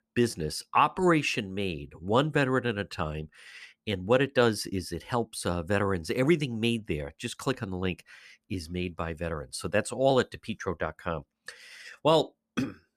business operation made one veteran at a time and what it does is it helps uh, veterans everything made there just click on the link is made by veterans so that's all at depetro.com. well